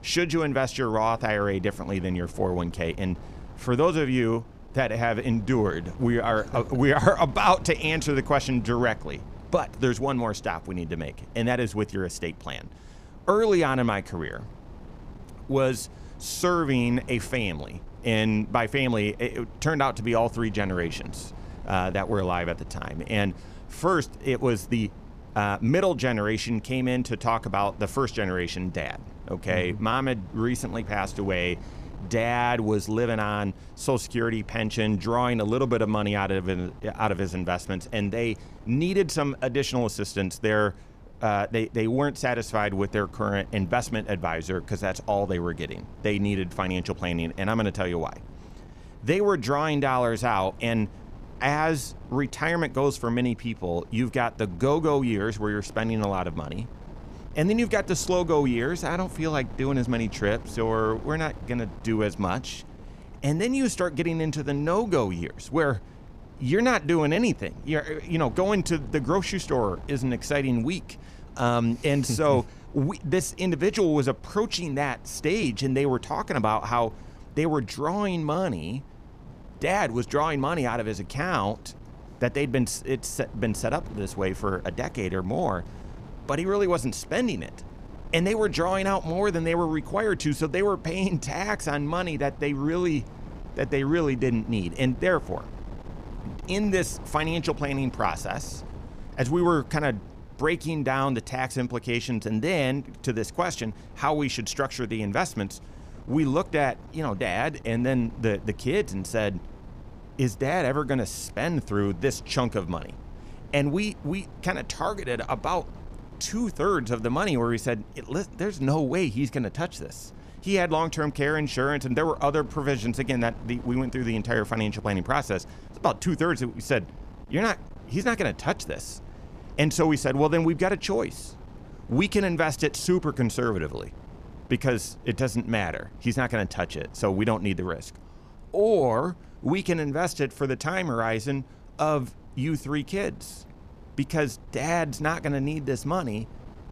should you invest your Roth IRA differently than your 401k? And for those of you that have endured. We are uh, we are about to answer the question directly, but there's one more stop we need to make, and that is with your estate plan. Early on in my career, was serving a family, and by family, it turned out to be all three generations uh, that were alive at the time. And first, it was the uh, middle generation came in to talk about the first generation dad. Okay, mm-hmm. mom had recently passed away. Dad was living on Social Security pension, drawing a little bit of money out of his investments, and they needed some additional assistance. Uh, they, they weren't satisfied with their current investment advisor because that's all they were getting. They needed financial planning, and I'm going to tell you why. They were drawing dollars out, and as retirement goes for many people, you've got the go go years where you're spending a lot of money. And then you've got the slow go years. I don't feel like doing as many trips, or we're not gonna do as much. And then you start getting into the no go years, where you're not doing anything. You're, you know, going to the grocery store is an exciting week. Um, and so we, this individual was approaching that stage, and they were talking about how they were drawing money. Dad was drawing money out of his account that they'd been it's set, been set up this way for a decade or more but he really wasn't spending it and they were drawing out more than they were required to so they were paying tax on money that they really that they really didn't need and therefore in this financial planning process as we were kind of breaking down the tax implications and then to this question how we should structure the investments we looked at you know dad and then the the kids and said is dad ever going to spend through this chunk of money and we we kind of targeted about two thirds of the money where we said, it, there's no way he's going to touch this. He had long-term care insurance and there were other provisions. Again, that the, we went through the entire financial planning process. It's about two thirds that we said, you're not, he's not going to touch this. And so we said, well, then we've got a choice. We can invest it super conservatively because it doesn't matter. He's not going to touch it. So we don't need the risk or we can invest it for the time horizon of you three kids. Because Dad's not going to need this money,